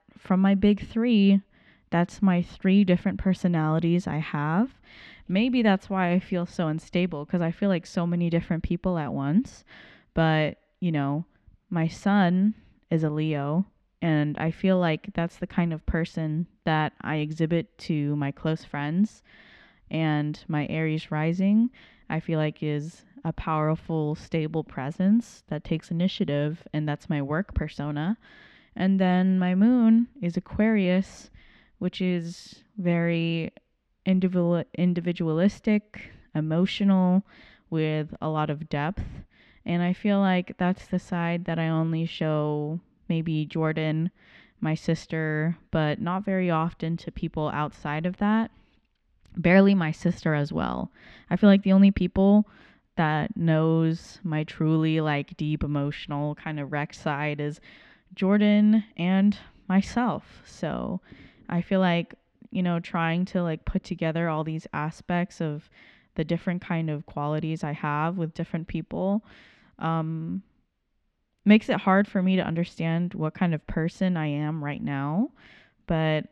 from my big three, that's my three different personalities I have. Maybe that's why I feel so unstable because I feel like so many different people at once. But you know, my son is a Leo, and I feel like that's the kind of person that I exhibit to my close friends. And my Aries rising, I feel like is a powerful, stable presence that takes initiative. And that's my work persona. And then my moon is Aquarius, which is very individualistic, emotional, with a lot of depth. And I feel like that's the side that I only show maybe Jordan, my sister, but not very often to people outside of that. Barely my sister as well. I feel like the only people that knows my truly like deep emotional kind of wreck side is Jordan and myself. So I feel like you know trying to like put together all these aspects of the different kind of qualities I have with different people um, makes it hard for me to understand what kind of person I am right now. But